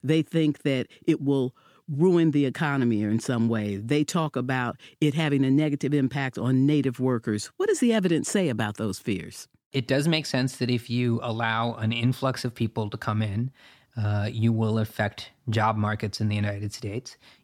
They think that it will ruin the economy in some way. They talk about it having a negative impact on native workers. What does the evidence say about those fears? It does make sense that if you allow an influx of people to come in, uh, you will affect job markets in the United States.